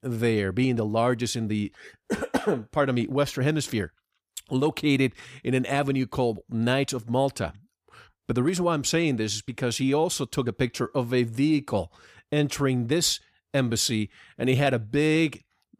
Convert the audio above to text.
there being the largest in the pardon me, Western Hemisphere, located in an avenue called Knights of Malta. But the reason why I'm saying this is because he also took a picture of a vehicle entering this embassy and he had a big